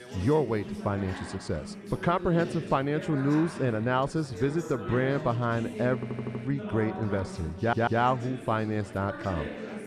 your way to financial success. For comprehensive financial news and analysis, visit the brand behind every great investor, yahoofinance.com.